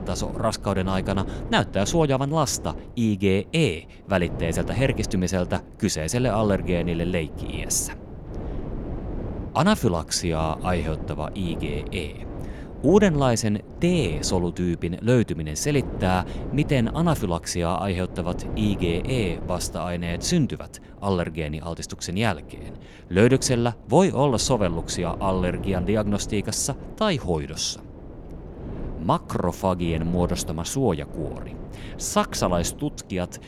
raskauden aikana näyttää suojaavan lasta IgE-välitteiseltä herkistymiseltä kyseiselle allergeenille leikki-iässä. Anafylaksiaa aiheuttava IgE Uudenlaisen T-solutyypin löytyminen selittää, miten anafylaksiaa aiheuttavat IGE-vasta-aineet syntyvät allergeenialtistuksen jälkeen. Löydöksellä voi olla sovelluksia allergian diagnostiikassa tai hoidossa makrofagien muodostama suojakuori. Saksalaistutkijat